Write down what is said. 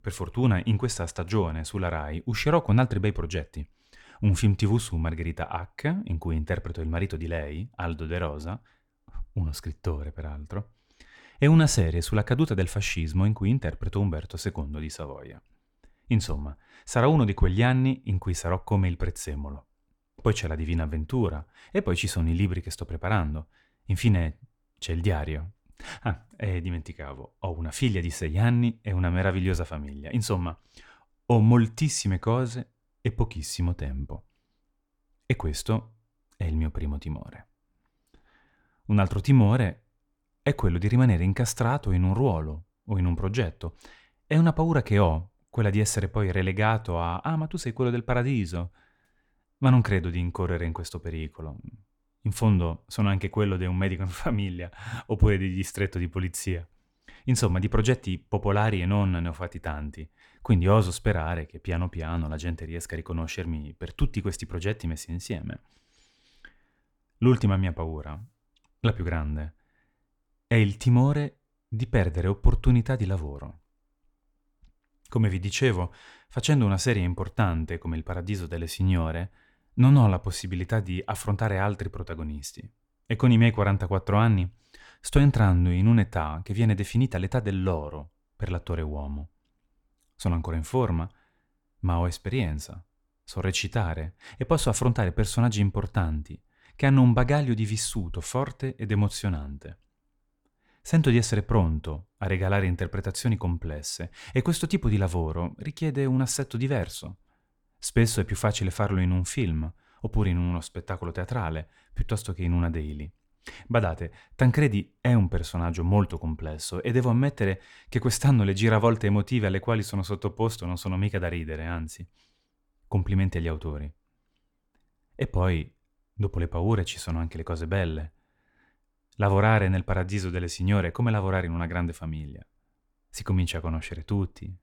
per fortuna, in questa stagione sulla RAI uscirò con altri bei progetti. Un film tv su Margherita Hack, in cui interpreto il marito di lei, Aldo De Rosa, uno scrittore peraltro, e una serie sulla caduta del fascismo, in cui interpreto Umberto II di Savoia. Insomma, sarà uno di quegli anni in cui sarò come il prezzemolo. Poi c'è la divina avventura e poi ci sono i libri che sto preparando. Infine c'è il diario. Ah, e dimenticavo, ho una figlia di sei anni e una meravigliosa famiglia. Insomma, ho moltissime cose e pochissimo tempo. E questo è il mio primo timore. Un altro timore è quello di rimanere incastrato in un ruolo o in un progetto. È una paura che ho, quella di essere poi relegato a, ah ma tu sei quello del paradiso. Ma non credo di incorrere in questo pericolo. In fondo, sono anche quello di un medico in famiglia, oppure di distretto di polizia. Insomma, di progetti popolari e non ne ho fatti tanti, quindi oso sperare che piano piano la gente riesca a riconoscermi per tutti questi progetti messi insieme. L'ultima mia paura, la più grande, è il timore di perdere opportunità di lavoro. Come vi dicevo, facendo una serie importante come Il paradiso delle signore, non ho la possibilità di affrontare altri protagonisti e con i miei 44 anni sto entrando in un'età che viene definita l'età dell'oro per l'attore uomo. Sono ancora in forma, ma ho esperienza, so recitare e posso affrontare personaggi importanti che hanno un bagaglio di vissuto forte ed emozionante. Sento di essere pronto a regalare interpretazioni complesse e questo tipo di lavoro richiede un assetto diverso. Spesso è più facile farlo in un film, oppure in uno spettacolo teatrale, piuttosto che in una daily. Badate, Tancredi è un personaggio molto complesso e devo ammettere che quest'anno le giravolte emotive alle quali sono sottoposto non sono mica da ridere, anzi. Complimenti agli autori. E poi, dopo le paure, ci sono anche le cose belle. Lavorare nel paradiso delle signore è come lavorare in una grande famiglia. Si comincia a conoscere tutti,